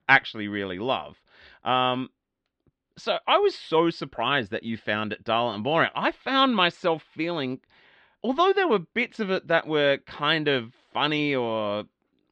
actually really love. Um, so, I was so surprised that you found it dull and boring. I found myself feeling, although there were bits of it that were kind of funny or,